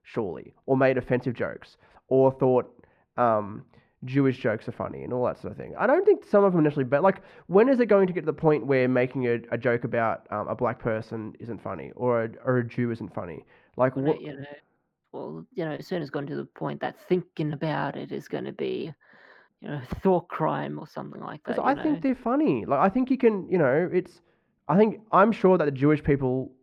surely, or made offensive jokes, or thought um, Jewish jokes are funny and all that sort of thing. I don't think some of them initially, but, like, when is it going to get to the point where making a, a joke about um, a black person isn't funny or a, or a Jew isn't funny? Like, what... You know? well you know as soon as it's gone to the point that thinking about it is going to be you know thought crime or something like that I know? think they're funny like I think you can you know it's I think I'm sure that the Jewish people